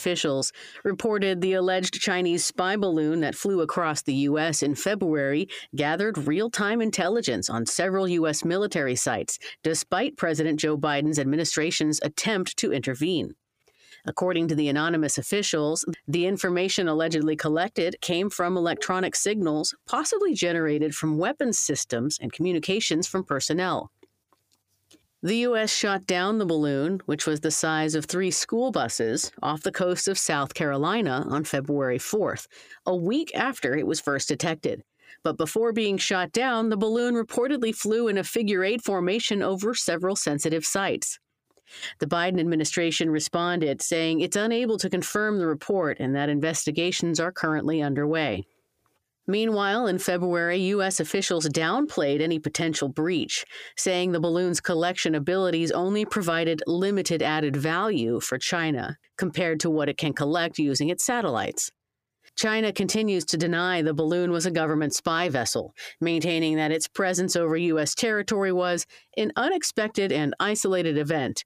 reported the alleged Chinese spy balloon that flew across the U.S. in February gathered real time intelligence on several U.S. military sites, despite President Joe Biden's administration's attempt to intervene. According to the anonymous officials, the information allegedly collected came from electronic signals, possibly generated from weapons systems and communications from personnel. The U.S. shot down the balloon, which was the size of three school buses, off the coast of South Carolina on February 4th, a week after it was first detected. But before being shot down, the balloon reportedly flew in a figure eight formation over several sensitive sites. The Biden administration responded, saying it's unable to confirm the report and that investigations are currently underway. Meanwhile, in February, U.S. officials downplayed any potential breach, saying the balloon's collection abilities only provided limited added value for China compared to what it can collect using its satellites. China continues to deny the balloon was a government spy vessel, maintaining that its presence over U.S. territory was an unexpected and isolated event